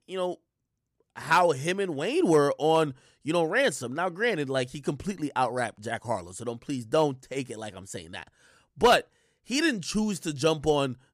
you know, how him and wayne were on you know ransom now granted like he completely outrapped jack harlow so don't please don't take it like i'm saying that but he didn't choose to jump on